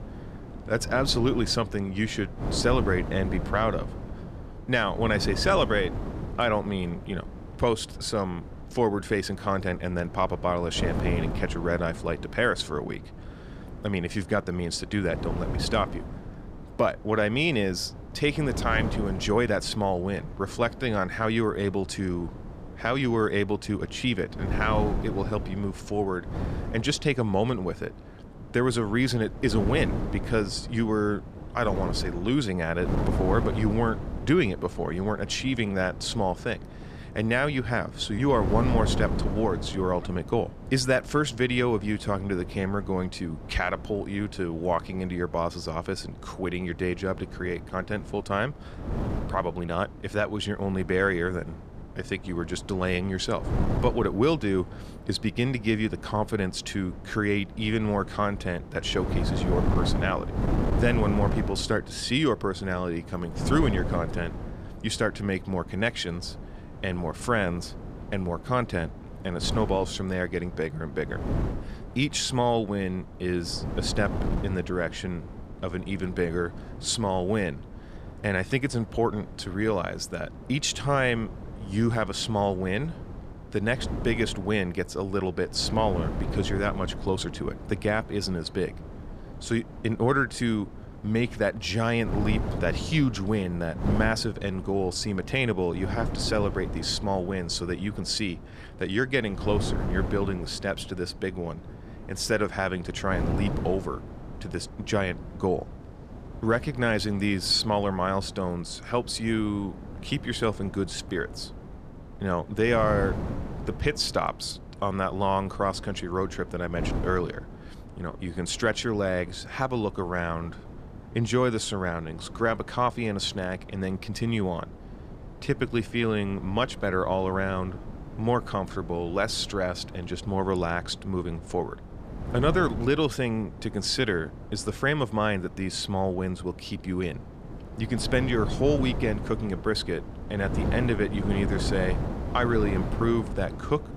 that's absolutely something you should celebrate and be proud of. Now, when I say celebrate, I don't mean, you know, post some forward-facing content and then pop a bottle of champagne and catch a red-eye flight to Paris for a week. I mean, if you've got the means to do that, don't let me stop you. But what I mean is taking the time to enjoy that small win, reflecting on how you were able to how you were able to achieve it and how it will help you move forward and just take a moment with it. There was a reason it is a win because you were I don't wanna say losing at it before, but you weren't doing it before. You weren't achieving that small thing. And now you have. So you are one more step towards your ultimate goal. Is that first video of you talking to the camera going to catapult you to walking into your boss's office and quitting your day job to create content full time? Probably not. If that was your only barrier, then I think you were just delaying yourself. But what it will do is begin to give you the confidence to create even more content that showcases your personality. Then, when more people start to see your personality coming through in your content, you start to make more connections and more friends and more content. And it snowballs from there, getting bigger and bigger. Each small win is a step in the direction of an even bigger small win. And I think it's important to realize that each time you have a small win, the next biggest win gets a little bit smaller because you're that much closer to it. The gap isn't as big. So in order to make that giant leap, that huge win, that massive end goal seem attainable, you have to celebrate these small wins so that you can see that you're getting closer and you're building the steps to this big one instead of having to try and leap over to this giant goal. Recognizing these smaller milestones helps you keep yourself in good spirits. You know, they are the pit stops on that long cross-country road trip that I mentioned earlier. You know, you can stretch your legs, have a look around, enjoy the surroundings, grab a coffee and a snack, and then continue on. Typically, feeling much better all around, more comfortable, less stressed, and just more relaxed moving forward. Another little thing to consider is the frame of mind that these small wins will keep you in. You can spend your whole weekend cooking a brisket, and at the end of it, you can either say, I really improved that cook